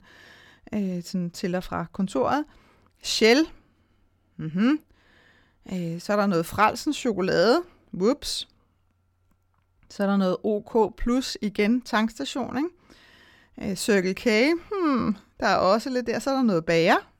øh, sådan til og fra kontoret. Shell, mm-hmm. øh, så er der noget Fralsens chokolade, whoops, så er der noget OK+. plus Igen, tankstation, ikke? Circle K, hmm, der er også lidt der. Så er der noget